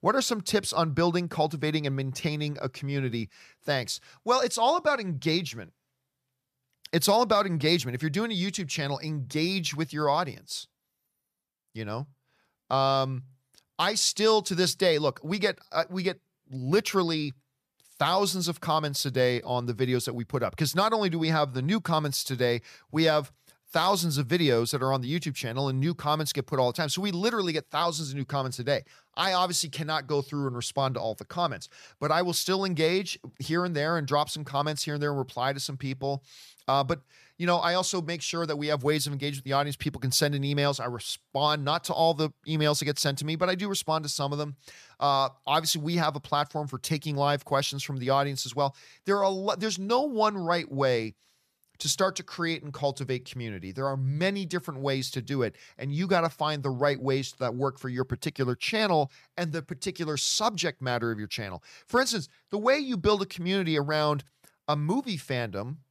What are some tips on building, cultivating, and maintaining a community? Thanks. Well, it's all about engagement. It's all about engagement. If you're doing a YouTube channel, engage with your audience you know um, i still to this day look we get uh, we get literally thousands of comments a day on the videos that we put up because not only do we have the new comments today we have thousands of videos that are on the youtube channel and new comments get put all the time so we literally get thousands of new comments a day i obviously cannot go through and respond to all the comments but i will still engage here and there and drop some comments here and there and reply to some people uh, but you know, I also make sure that we have ways of engaging the audience. People can send in emails. I respond not to all the emails that get sent to me, but I do respond to some of them. Uh, obviously, we have a platform for taking live questions from the audience as well. There are, a lo- there's no one right way to start to create and cultivate community. There are many different ways to do it, and you got to find the right ways that work for your particular channel and the particular subject matter of your channel. For instance, the way you build a community around a movie fandom